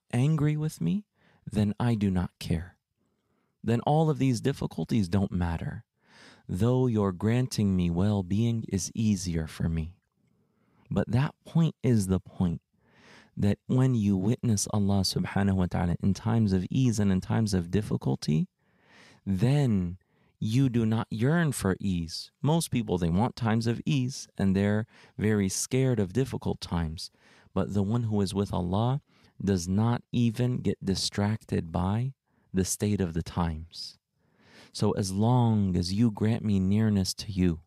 angry with me then i do not care then all of these difficulties don't matter though you're granting me well-being is easier for me but that point is the point that when you witness allah subhanahu wa ta'ala in times of ease and in times of difficulty then you do not yearn for ease. Most people they want times of ease and they're very scared of difficult times. But the one who is with Allah does not even get distracted by the state of the times. So as long as you grant me nearness to you,